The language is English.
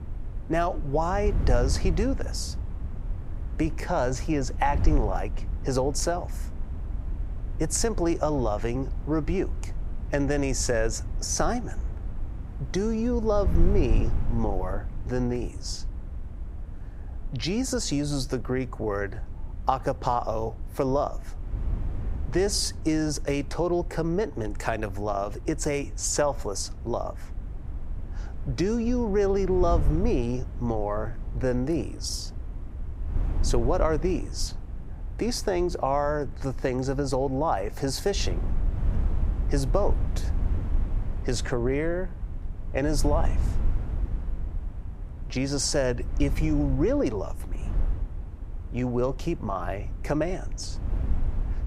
now why does he do this? Because he is acting like his old self. It's simply a loving rebuke. And then he says, Simon, do you love me more than these? Jesus uses the Greek word akapao for love. This is a total commitment kind of love. It's a selfless love. Do you really love me more than these? So, what are these? These things are the things of his old life his fishing, his boat, his career, and his life. Jesus said, If you really love me, you will keep my commands.